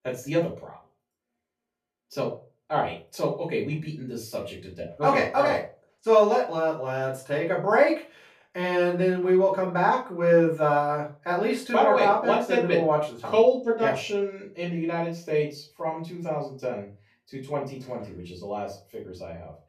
That's the other problem. So all right. So okay, we have beaten this subject to death. Okay, okay. Right. okay. So let, let let's take a break and then we will come back with uh at least two By more way, topics and then bit. we'll watch the Coal production yes. in the United States from two thousand ten to twenty twenty, which is the last figures I have,